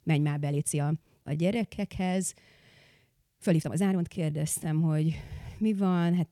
menj már belécia a gyerekekhez. Fölhívtam a záront, kérdeztem, hogy mi van,